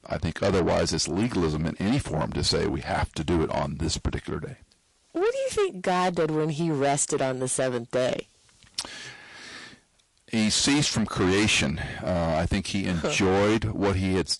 I think otherwise, it's legalism in any form to say we have to do it on this particular day. What do you think God did when he rested on the seventh day? He ceased from creation. Uh, I think he enjoyed what he had,